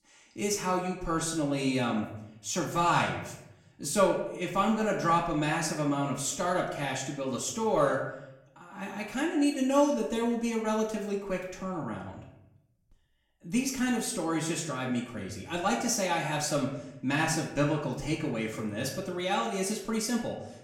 is how you personally um, survive. So, if I'm going to drop a massive amount of startup cash to build a store, I, I kind of need to know that there will be a relatively quick turnaround. These kind of stories just drive me crazy. I'd like to say I have some massive biblical takeaway from this, but the reality is it's pretty simple